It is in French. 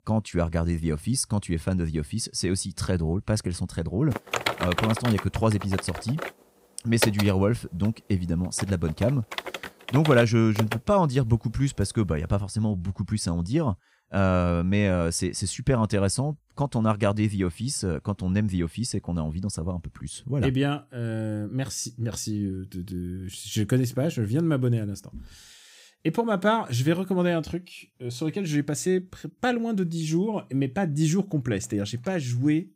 quand tu as regardé The Office, quand tu es fan de The Office. C'est aussi très drôle parce qu'elles sont très drôles. Euh, pour l'instant, il n'y a que 3 épisodes sortis. Mais c'est du Werewolf, donc évidemment, c'est de la bonne cam. Donc voilà, je, je ne veux pas en dire beaucoup plus parce qu'il n'y bah, a pas forcément beaucoup plus à en dire. Euh, mais euh, c'est, c'est super intéressant quand on a regardé The Office, euh, quand on aime The Office et qu'on a envie d'en savoir un peu plus. Voilà. Et eh bien, euh, merci. merci de, de, je ne connais pas, je viens de m'abonner à l'instant. Et pour ma part, je vais recommander un truc euh, sur lequel je vais pr- pas loin de 10 jours, mais pas 10 jours complets. C'est-à-dire, je n'ai pas joué,